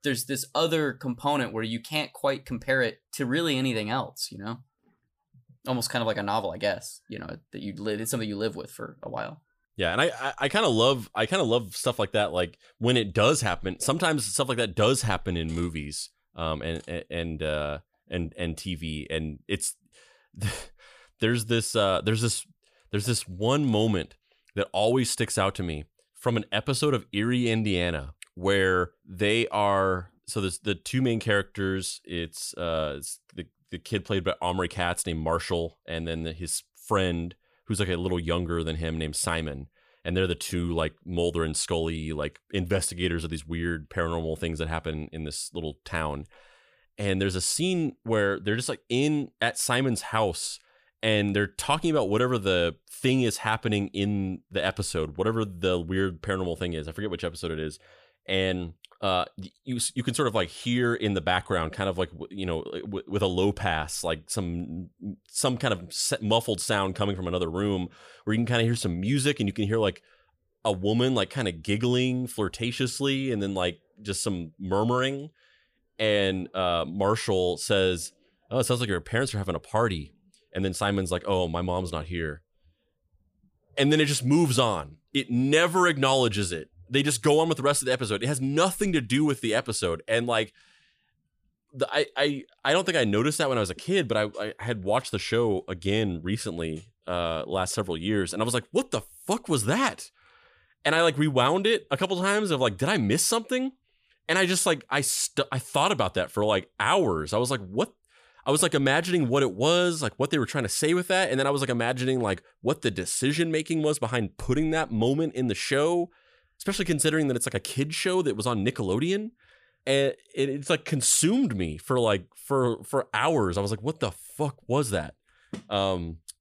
there's this other component where you can't quite compare it to really anything else, you know? almost kind of like a novel i guess you know that you would live it's something you live with for a while yeah and i I, I kind of love i kind of love stuff like that like when it does happen sometimes stuff like that does happen in movies um and and uh and and tv and it's there's this uh there's this there's this one moment that always sticks out to me from an episode of Erie indiana where they are so there's the two main characters it's uh it's the the kid played by Omri Katz named Marshall, and then the, his friend, who's like a little younger than him named Simon. And they're the two like Mulder and Scully, like investigators of these weird paranormal things that happen in this little town. And there's a scene where they're just like in at Simon's house, and they're talking about whatever the thing is happening in the episode, whatever the weird paranormal thing is. I forget which episode it is. And uh, you you can sort of like hear in the background, kind of like w- you know, w- with a low pass, like some some kind of set muffled sound coming from another room, where you can kind of hear some music, and you can hear like a woman like kind of giggling flirtatiously, and then like just some murmuring. And uh, Marshall says, "Oh, it sounds like your parents are having a party." And then Simon's like, "Oh, my mom's not here." And then it just moves on. It never acknowledges it they just go on with the rest of the episode it has nothing to do with the episode and like the, I, I I, don't think i noticed that when i was a kid but I, I had watched the show again recently uh last several years and i was like what the fuck was that and i like rewound it a couple times of like did i miss something and i just like i, st- I thought about that for like hours i was like what i was like imagining what it was like what they were trying to say with that and then i was like imagining like what the decision making was behind putting that moment in the show Especially considering that it's like a kid show that was on Nickelodeon, and it's like consumed me for like for for hours. I was like, "What the fuck was that?" Um,